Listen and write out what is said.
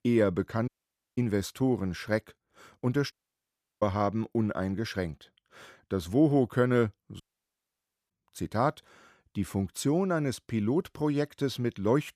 eher bekannt investorenschreck unterstützt vorhaben uneingeschränkt das woho könne so zitat die funktion eines pilotprojektes mit